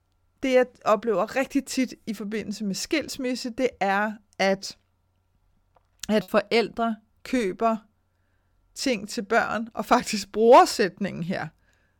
Det, jeg oplever rigtig tit i forbindelse med skilsmisse, det er, at, at forældre køber ting til børn, og faktisk bruger sætningen her,